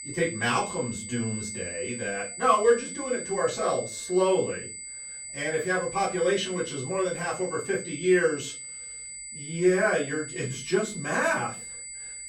you take Malcolm's Doomsday that no we're just doing it to ourselves slowly, and if you have a population which is more than half over fifty years, yeah, you're it's just math